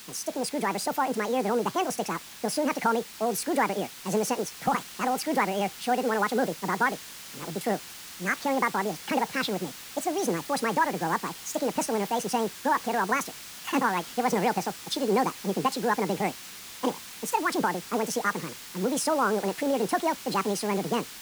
and sticking a screwdriver so far into my ear that only the handle sticks out, you'll soon have to call me Old Screwdriver Ear. As in the sentence, boy, that old screwdriver ear sure didn't want to watch a movie about Barbie. And that would be true. Not caring about Barbie is kind of a passion with me. It's the reason I forced my daughter to grow up by sticking a pistol in her face and saying, grow up, kid, or I'll blast you. And all right, it wasn't a real pistol, but she didn't know that, and you can bet she grew up in a big hurry. Anyway, instead of watching Barbie, I went to see Oppenheimer, a movie so long that when it premiered in Tokyo, the Japanese surrendered again.